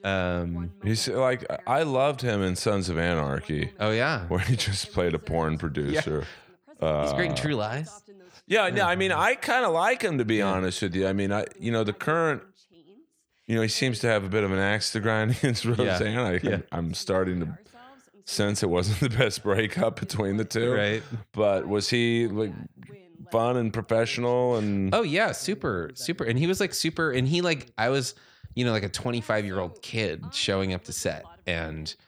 um, he's like i loved him in sons of anarchy oh yeah where he just played a porn producer yeah. uh, he's great in true lies yeah, yeah i mean i kind of like him to be yeah. honest with you i mean i you know the current you know he seems to have a bit of an axe to grind against roseanne yeah. i yeah. i'm starting to Since it wasn't the best breakup between the two, right? But was he like fun and professional? And oh, yeah, super, super. And he was like super. And he, like, I was, you know, like a 25 year old kid showing up to set, and